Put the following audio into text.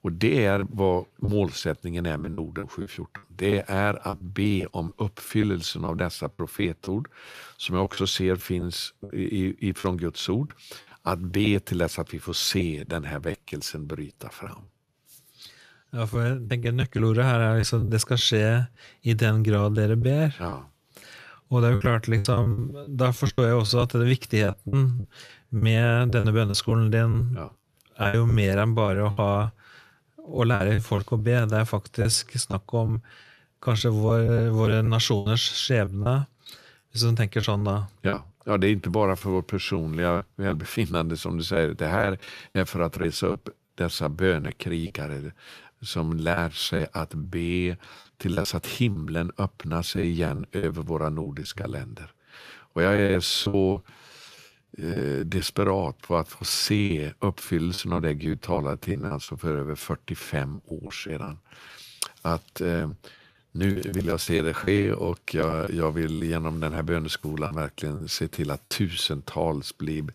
Och Det är vad målsättningen är med Norden 7.14. Det är att be om uppfyllelsen av dessa profetord som jag också ser finns ifrån Guds ord. Att be till att vi får se den här väckelsen bryta fram. Ja, för jag tänker Nyckelordet här är att liksom, det ska ske i den grad där det ber. Ja. Och det är ju klart, liksom, där förstår jag också att den viktigheten med denna böneskolan böneskolan ja. är ju mer än bara att ha att lära folk att be. Det är faktiskt snack om kanske vår, våra nationers skeende, om man tänker sån då. Ja. ja, Det är inte bara för vårt personliga välbefinnande, som du säger. Det här är för att resa upp dessa bönekrigare som lär sig att be till att himlen öppnar sig igen över våra nordiska länder. Och jag är så eh, desperat på att få se uppfyllelsen av det Gud talade till mig alltså för över 45 år sedan. Att eh, nu vill jag se det ske och jag, jag vill genom den här böneskolan verkligen se till att tusentals blir